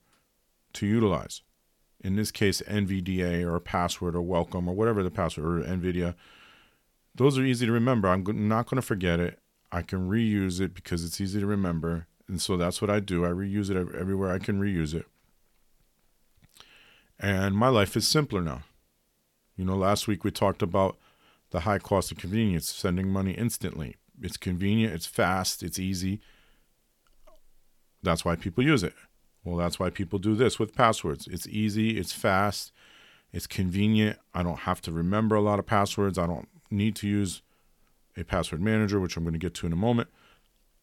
to utilize. In this case, NVDA or password or welcome or whatever the password or NVIDIA. Those are easy to remember. I'm not going to forget it. I can reuse it because it's easy to remember. And so that's what I do. I reuse it everywhere I can reuse it. And my life is simpler now. You know, last week we talked about the high cost of convenience, sending money instantly. It's convenient, it's fast, it's easy. That's why people use it. Well, that's why people do this with passwords. It's easy, it's fast, it's convenient. I don't have to remember a lot of passwords, I don't need to use a password manager, which I'm going to get to in a moment.